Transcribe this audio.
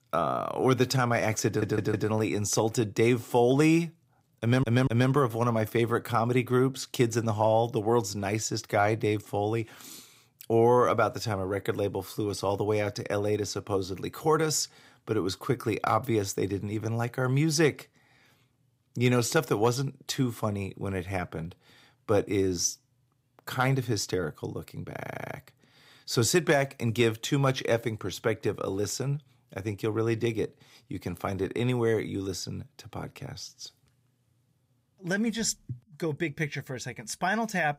Uh, or the time I accidentally insulted Dave Foley, a member of one of my favorite comedy groups, Kids in the Hall, the world's nicest guy, Dave Foley. Or about the time a record label flew us all the way out to LA to supposedly court us, but it was quickly obvious they didn't even like our music. You know, stuff that wasn't too funny when it happened, but is kind of hysterical looking back. So sit back and give too much effing perspective a listen i think you'll really dig it you can find it anywhere you listen to podcasts let me just go big picture for a second spinal tap